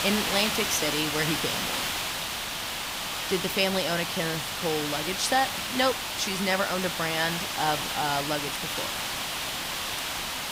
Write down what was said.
In Atlantic City, where he gambled. Did the family own a Kenneth Cole luggage set? Nope. She's never owned a brand of uh, luggage before.